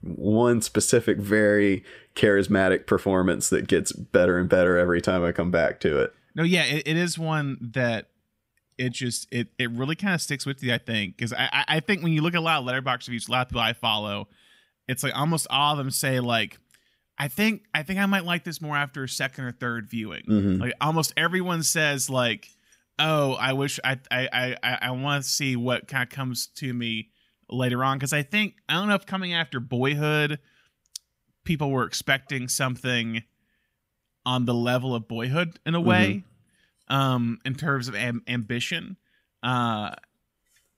one specific very charismatic performance that gets better and better every time i come back to it no yeah it, it is one that it just it it really kind of sticks with you i think because i i think when you look at a lot of letterbox reviews people i follow it's like almost all of them say like i think i think i might like this more after a second or third viewing mm-hmm. like almost everyone says like oh i wish i i, I, I want to see what kind of comes to me later on because i think i don't know if coming after boyhood people were expecting something on the level of boyhood in a mm-hmm. way um, in terms of am- ambition uh